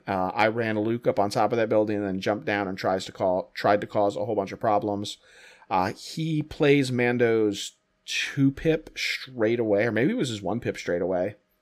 Uh, I ran a Luke up on top of that building and then jumped down and tries to call, tried to cause a whole bunch of problems. Uh, he plays Mando's two pip straight away, or maybe it was his one pip straight away,